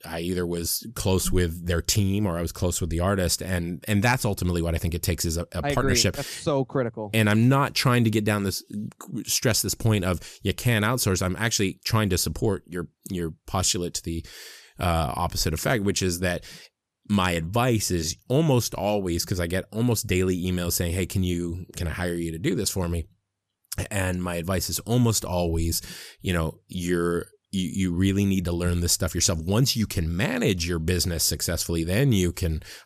I either was close with their team or I was close with the artist, and and that's ultimately what I think it takes is a, a I partnership. Agree. That's so critical. And I'm not trying to get down this stress this point of you can outsource. I'm actually trying to support your your postulate to the uh, opposite effect, which is that my advice is almost always because I get almost daily emails saying, "Hey, can you can I hire you to do this for me?" and my advice is almost always you know you're you, you really need to learn this stuff yourself once you can manage your business successfully then you can